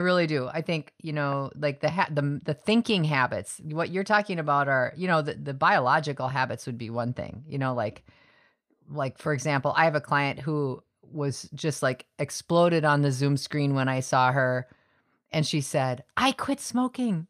really do i think you know like the, ha- the the thinking habits what you're talking about are you know the, the biological habits would be one thing you know like like for example i have a client who was just like exploded on the zoom screen when i saw her and she said i quit smoking